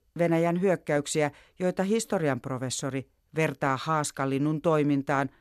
Venäjän hyökkäyksiä, joita historian professori vertaa haaskallinnun toimintaan,